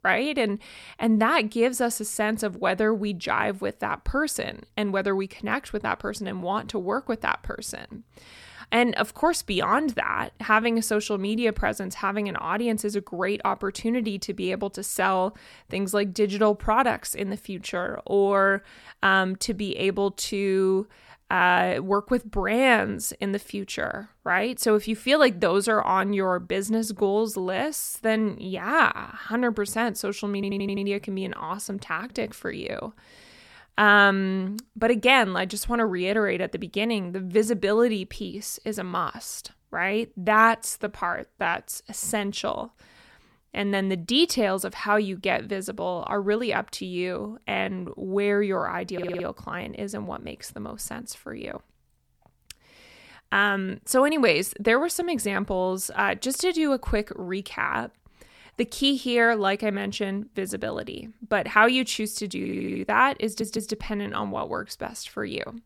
right and and that gives us a sense of whether we jive with that person and whether we connect with that person and want to work with that person and of course, beyond that, having a social media presence, having an audience is a great opportunity to be able to sell things like digital products in the future or um, to be able to uh, work with brands in the future, right? So if you feel like those are on your business goals list, then yeah, 100% social media can be an awesome tactic for you. Um but again, I just want to reiterate at the beginning, the visibility piece is a must, right? That's the part that's essential. And then the details of how you get visible are really up to you and where your ideal client is and what makes the most sense for you. Um, so anyways, there were some examples. Uh, just to do a quick recap. The key here, like I mentioned, visibility. But how you choose to do that is dependent on what works best for you.